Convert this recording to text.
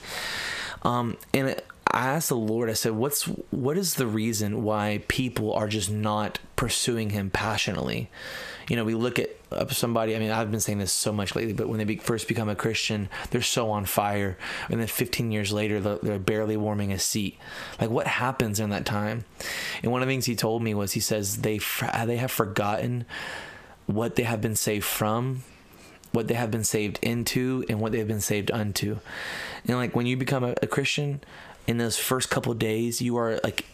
um and it, I asked the Lord I said what's what is the reason why people are just not pursuing him passionately you know we look at Somebody. I mean, I've been saying this so much lately. But when they be- first become a Christian, they're so on fire, and then 15 years later, they're barely warming a seat. Like, what happens in that time? And one of the things he told me was, he says they f- they have forgotten what they have been saved from, what they have been saved into, and what they have been saved unto. And like, when you become a, a Christian, in those first couple of days, you are like